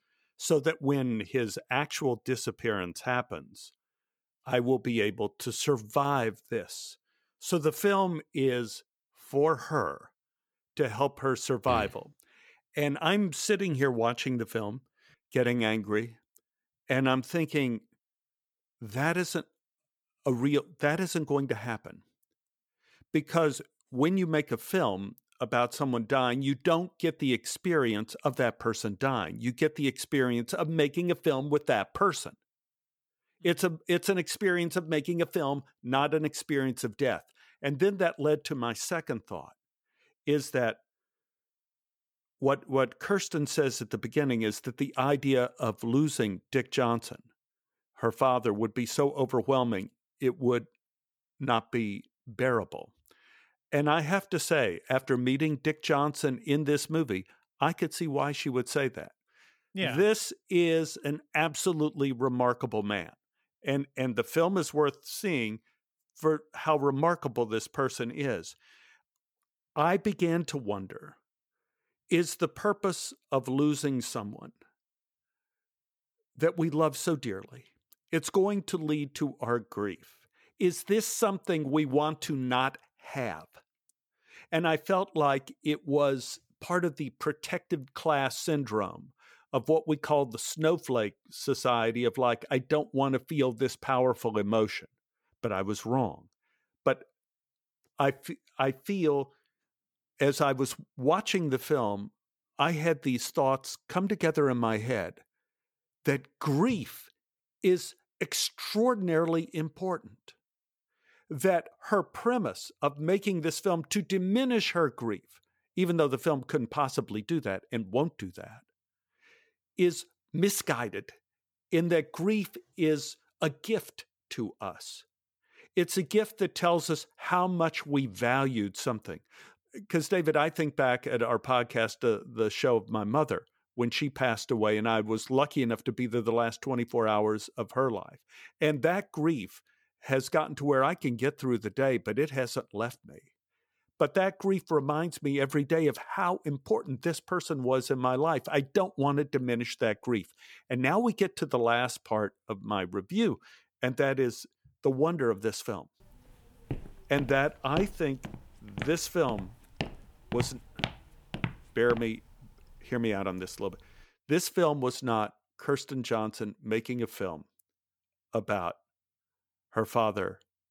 so that when his actual disappearance happens i will be able to survive this so the film is for her to help her survival yeah. and i'm sitting here watching the film getting angry and i'm thinking that isn't a real that isn't going to happen because when you make a film about someone dying you don't get the experience of that person dying you get the experience of making a film with that person it's a It's an experience of making a film, not an experience of death. And then that led to my second thought is that what what Kirsten says at the beginning is that the idea of losing Dick Johnson, her father, would be so overwhelming it would not be bearable. And I have to say, after meeting Dick Johnson in this movie, I could see why she would say that. Yeah. this is an absolutely remarkable man and and the film is worth seeing for how remarkable this person is i began to wonder is the purpose of losing someone that we love so dearly it's going to lead to our grief is this something we want to not have and i felt like it was part of the protective class syndrome of what we call the snowflake society, of like, I don't want to feel this powerful emotion, but I was wrong. But I, f- I feel as I was watching the film, I had these thoughts come together in my head that grief is extraordinarily important, that her premise of making this film to diminish her grief, even though the film couldn't possibly do that and won't do that. Is misguided in that grief is a gift to us. It's a gift that tells us how much we valued something. Because, David, I think back at our podcast, uh, The Show of My Mother, when she passed away, and I was lucky enough to be there the last 24 hours of her life. And that grief has gotten to where I can get through the day, but it hasn't left me. But that grief reminds me every day of how important this person was in my life. I don't want to diminish that grief. And now we get to the last part of my review, and that is the wonder of this film. And that I think this film wasn't, bear me, hear me out on this a little bit. This film was not Kirsten Johnson making a film about her father